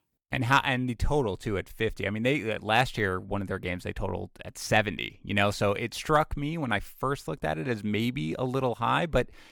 And how and the total too at fifty. I mean, they last year one of their games they totaled at seventy. You know, so it struck me when I first looked at it as maybe a little high, but